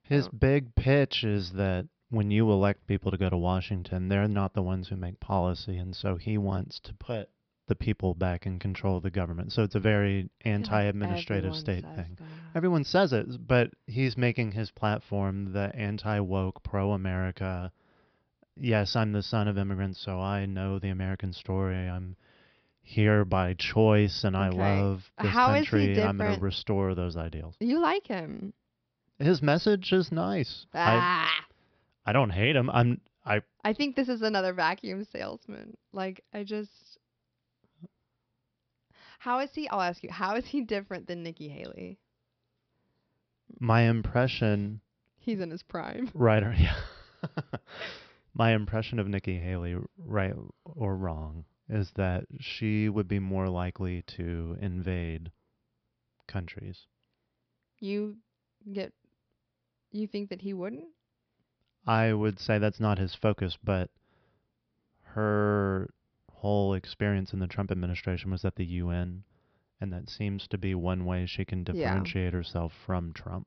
His I don't. big pitch is that when you elect people to go to Washington, they're not the ones who make policy. And so he wants to put the people back in control of the government. So it's a very anti administrative yeah, state thing. That. Everyone says it, but he's making his platform the anti woke, pro America. Yes, I'm the son of immigrants, so I know the American story. I'm here by choice, and okay. I love this how country. Is he different? I'm gonna restore those ideals. You like him? His message is nice. Ah. I, I don't hate him. I'm I. I think this is another vacuum salesman. Like I just, how is he? I'll ask you. How is he different than Nikki Haley? My impression. He's in his prime. Right. Yeah. My impression of Nikki Haley, right or wrong, is that she would be more likely to invade countries. You get, you think that he wouldn't? I would say that's not his focus, but her whole experience in the Trump administration was at the UN. And that seems to be one way she can differentiate yeah. herself from